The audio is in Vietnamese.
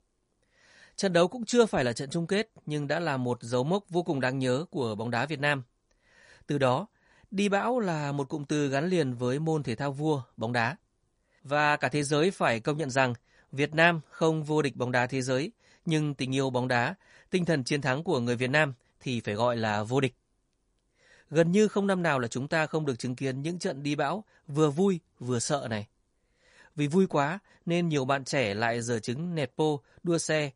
Trận đấu cũng chưa phải là trận chung kết nhưng đã là một dấu mốc vô cùng đáng nhớ của bóng đá Việt Nam. Từ đó Đi bão là một cụm từ gắn liền với môn thể thao vua, bóng đá. Và cả thế giới phải công nhận rằng Việt Nam không vô địch bóng đá thế giới, nhưng tình yêu bóng đá, tinh thần chiến thắng của người Việt Nam thì phải gọi là vô địch. Gần như không năm nào là chúng ta không được chứng kiến những trận đi bão vừa vui vừa sợ này. Vì vui quá nên nhiều bạn trẻ lại giờ trứng nẹt pô, đua xe,